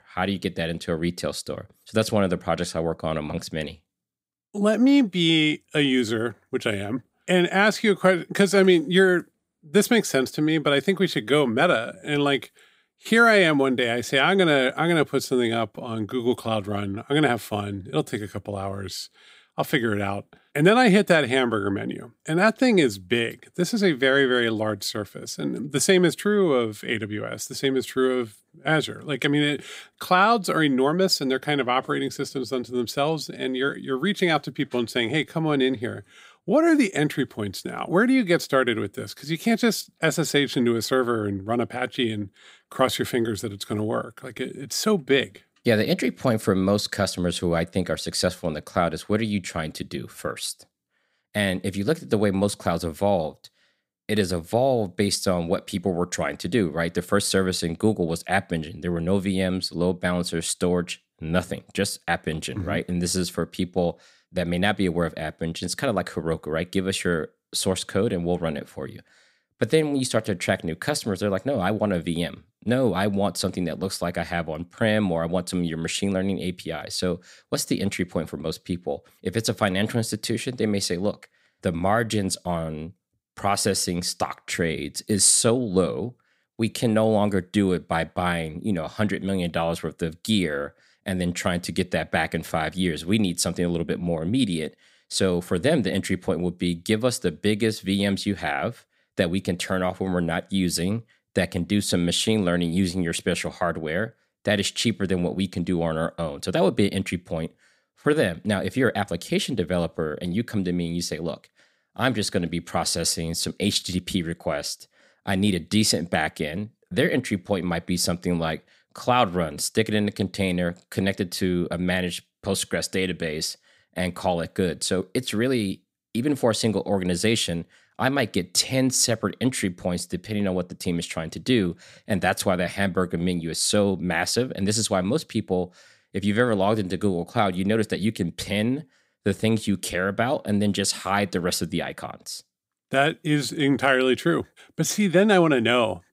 How do you get that into a retail store? So, that's one of the projects I work on amongst many. Let me be a user, which I am, and ask you a question. Cause I mean, you're, this makes sense to me, but I think we should go meta and like, here I am one day I say I'm going to I'm going to put something up on Google Cloud Run. I'm going to have fun. It'll take a couple hours. I'll figure it out. And then I hit that hamburger menu. And that thing is big. This is a very very large surface. And the same is true of AWS, the same is true of Azure. Like I mean it, clouds are enormous and they're kind of operating systems unto themselves and you're you're reaching out to people and saying, "Hey, come on in here." what are the entry points now where do you get started with this because you can't just ssh into a server and run apache and cross your fingers that it's going to work like it, it's so big yeah the entry point for most customers who i think are successful in the cloud is what are you trying to do first and if you look at the way most clouds evolved it has evolved based on what people were trying to do right the first service in google was app engine there were no vms load balancers storage nothing just app engine mm-hmm. right and this is for people that may not be aware of App Engine, it's kind of like Heroku, right? Give us your source code and we'll run it for you. But then when you start to attract new customers, they're like, no, I want a VM. No, I want something that looks like I have on-prem, or I want some of your machine learning API. So what's the entry point for most people? If it's a financial institution, they may say, look, the margins on processing stock trades is so low, we can no longer do it by buying, you know, hundred million dollars worth of gear. And then trying to get that back in five years. We need something a little bit more immediate. So, for them, the entry point would be give us the biggest VMs you have that we can turn off when we're not using, that can do some machine learning using your special hardware. That is cheaper than what we can do on our own. So, that would be an entry point for them. Now, if you're an application developer and you come to me and you say, look, I'm just going to be processing some HTTP requests, I need a decent backend, their entry point might be something like, Cloud run, stick it in a container, connect it to a managed Postgres database and call it good. So it's really even for a single organization, I might get 10 separate entry points depending on what the team is trying to do. And that's why the hamburger menu is so massive. And this is why most people, if you've ever logged into Google Cloud, you notice that you can pin the things you care about and then just hide the rest of the icons. That is entirely true. But see, then I want to know.